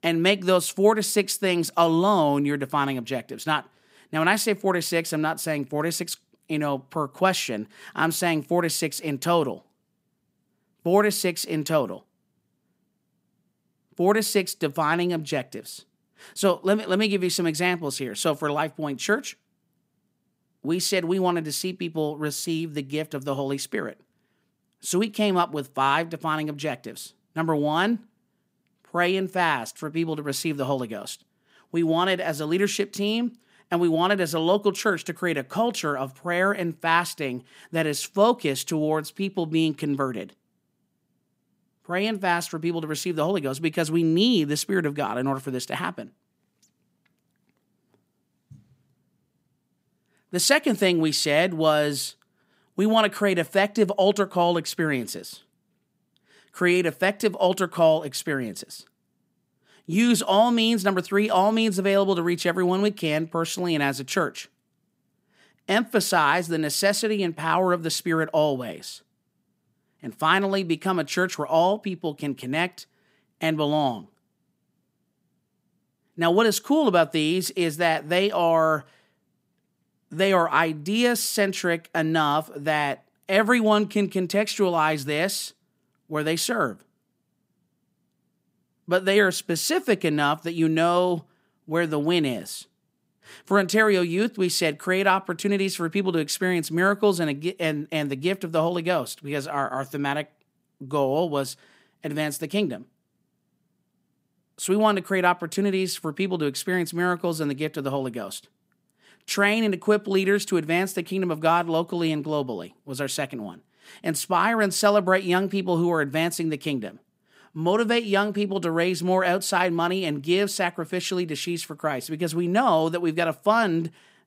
and make those 4 to 6 things alone your defining objectives. Not now when I say 4 to 6 I'm not saying 4 to 6 you know per question. I'm saying 4 to 6 in total. 4 to 6 in total. Four to six defining objectives. So let me, let me give you some examples here. So for Life Point Church, we said we wanted to see people receive the gift of the Holy Spirit. So we came up with five defining objectives. Number one, pray and fast for people to receive the Holy Ghost. We wanted as a leadership team and we wanted as a local church to create a culture of prayer and fasting that is focused towards people being converted. Pray and fast for people to receive the Holy Ghost because we need the Spirit of God in order for this to happen. The second thing we said was we want to create effective altar call experiences. Create effective altar call experiences. Use all means, number three, all means available to reach everyone we can, personally and as a church. Emphasize the necessity and power of the Spirit always and finally become a church where all people can connect and belong. Now what is cool about these is that they are they are idea centric enough that everyone can contextualize this where they serve. But they are specific enough that you know where the win is for ontario youth we said create opportunities for people to experience miracles and, and, and the gift of the holy ghost because our, our thematic goal was advance the kingdom so we wanted to create opportunities for people to experience miracles and the gift of the holy ghost train and equip leaders to advance the kingdom of god locally and globally was our second one inspire and celebrate young people who are advancing the kingdom motivate young people to raise more outside money and give sacrificially to she's for christ because we know that we've got to fund